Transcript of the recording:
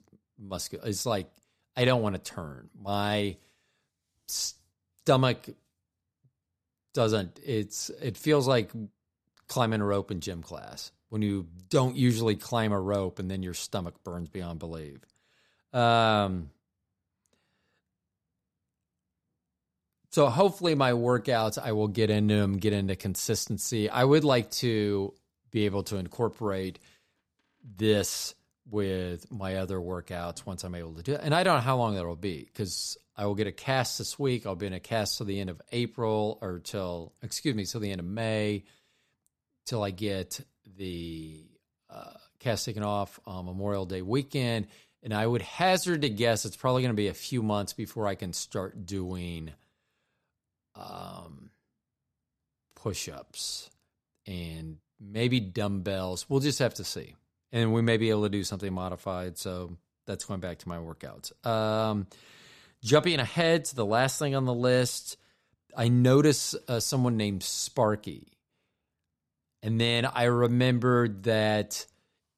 Muscle. It's like I don't want to turn. My stomach doesn't. It's. It feels like climbing a rope in gym class when you don't usually climb a rope, and then your stomach burns beyond belief. Um. So hopefully, my workouts, I will get into them, get into consistency. I would like to be able to incorporate this. With my other workouts, once I'm able to do it. And I don't know how long that'll be because I will get a cast this week. I'll be in a cast till the end of April or till, excuse me, till the end of May, till I get the uh, cast taken off on Memorial Day weekend. And I would hazard to guess it's probably going to be a few months before I can start doing um, push ups and maybe dumbbells. We'll just have to see. And we may be able to do something modified. So that's going back to my workouts. Um, jumping ahead to the last thing on the list, I noticed uh, someone named Sparky. And then I remembered that